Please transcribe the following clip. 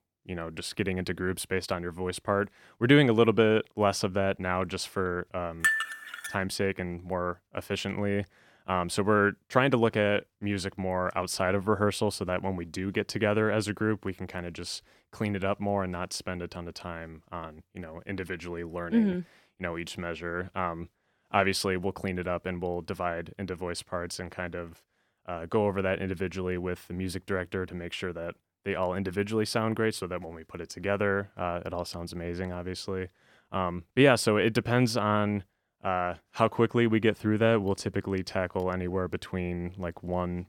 you know, just getting into groups based on your voice part. We're doing a little bit less of that now just for um, time's sake and more efficiently. Um, so we're trying to look at music more outside of rehearsal, so that when we do get together as a group, we can kind of just clean it up more and not spend a ton of time on, you know, individually learning, mm-hmm. you know, each measure. Um, obviously, we'll clean it up and we'll divide into voice parts and kind of uh, go over that individually with the music director to make sure that they all individually sound great, so that when we put it together, uh, it all sounds amazing. Obviously, um, but yeah, so it depends on. Uh, how quickly we get through that, we'll typically tackle anywhere between like one